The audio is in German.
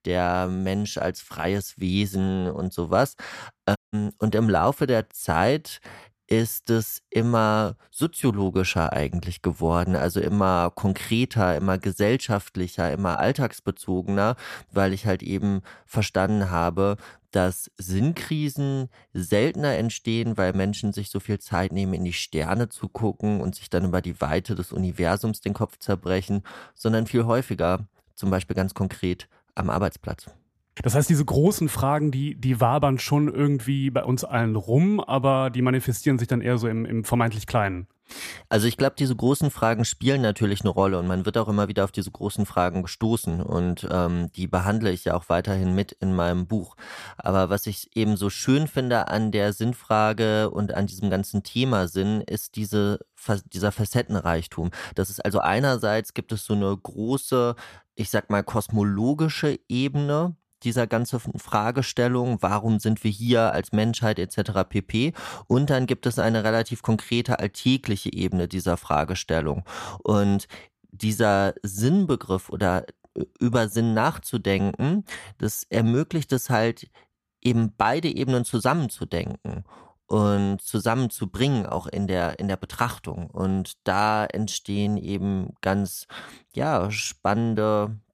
der Mensch als freies Wesen und sowas. Ähm, und im Laufe der Zeit ist es immer soziologischer eigentlich geworden, also immer konkreter, immer gesellschaftlicher, immer alltagsbezogener, weil ich halt eben verstanden habe, dass Sinnkrisen seltener entstehen, weil Menschen sich so viel Zeit nehmen, in die Sterne zu gucken und sich dann über die Weite des Universums den Kopf zerbrechen, sondern viel häufiger, zum Beispiel ganz konkret am Arbeitsplatz. Das heißt, diese großen Fragen, die die wabern schon irgendwie bei uns allen rum, aber die manifestieren sich dann eher so im, im vermeintlich Kleinen. Also ich glaube, diese großen Fragen spielen natürlich eine Rolle und man wird auch immer wieder auf diese großen Fragen gestoßen und ähm, die behandle ich ja auch weiterhin mit in meinem Buch. Aber was ich eben so schön finde an der Sinnfrage und an diesem ganzen Thema Sinn ist diese, dieser Facettenreichtum. Das ist also einerseits gibt es so eine große, ich sag mal kosmologische Ebene dieser ganzen Fragestellung, warum sind wir hier als Menschheit etc. pp. und dann gibt es eine relativ konkrete alltägliche Ebene dieser Fragestellung und dieser Sinnbegriff oder über Sinn nachzudenken, das ermöglicht es halt eben beide Ebenen zusammenzudenken und zusammenzubringen auch in der in der Betrachtung und da entstehen eben ganz ja spannende